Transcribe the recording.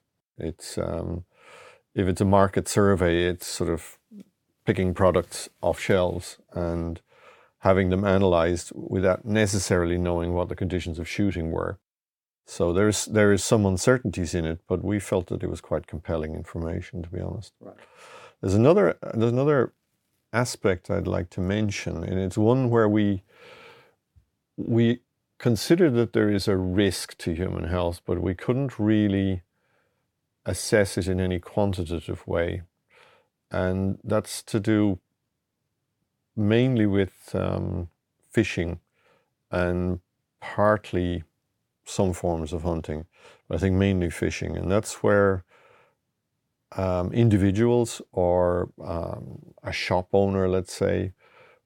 It's um, if it's a market survey, it's sort of picking products off shelves and having them analyzed without necessarily knowing what the conditions of shooting were. So, there's, there is some uncertainties in it, but we felt that it was quite compelling information, to be honest. Right. There's, another, there's another aspect I'd like to mention, and it's one where we, we consider that there is a risk to human health, but we couldn't really assess it in any quantitative way. And that's to do mainly with um, fishing and partly. Some forms of hunting, but I think mainly fishing, and that's where um, individuals or um, a shop owner, let's say,